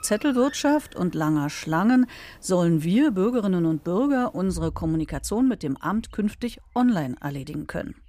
Zettelwirtschaft und langer Schlangen sollen wir Bürgerinnen und Bürger unsere Kommunikation mit dem Amt künftig online erledigen können.